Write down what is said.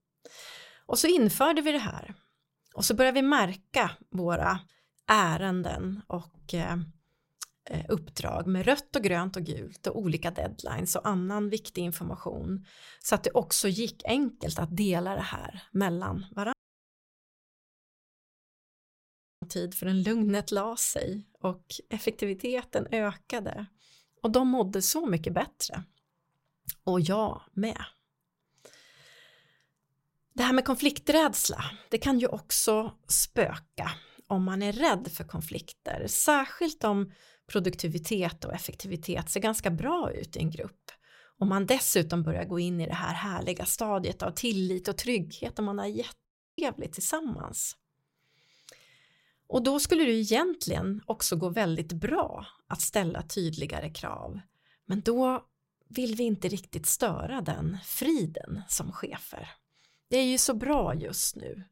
Och så införde vi det här. Och så började vi märka våra ärenden och uppdrag med rött och grönt och gult och olika deadlines och annan viktig information. Så att det också gick enkelt att dela det här mellan varandra. lång tid för den lugnet la sig och effektiviteten ökade. Och de mådde så mycket bättre. Och jag med. Det här med konflikträdsla, det kan ju också spöka om man är rädd för konflikter, särskilt om produktivitet och effektivitet ser ganska bra ut i en grupp. Om man dessutom börjar gå in i det här härliga stadiet av tillit och trygghet och man är jättetrevlig tillsammans. Och då skulle det egentligen också gå väldigt bra att ställa tydligare krav, men då vill vi inte riktigt störa den friden som chefer. Det är ju så bra just nu.